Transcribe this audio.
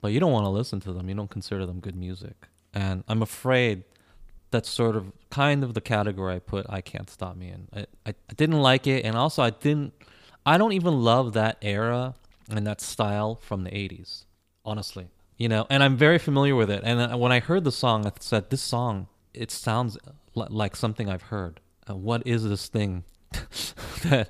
you don't want to listen to them. You don't consider them good music. And I'm afraid that's sort of kind of the category I put "I Can't Stop Me" in. I, I didn't like it, and also I didn't. I don't even love that era and that style from the 80s, honestly. You know, and I'm very familiar with it. And when I heard the song, I said, "This song. It sounds like something I've heard." Uh, what is this thing that